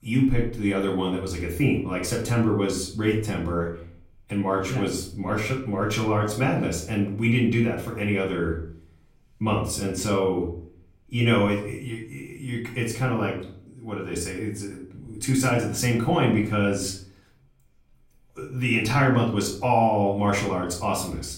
you picked the other one that was like a theme like september was wraith timber and march yep. was martial Martial arts madness and we didn't do that for any other months and so you know it, you, you, it's kind of like what do they say it's two sides of the same coin because the entire month was all martial arts awesomeness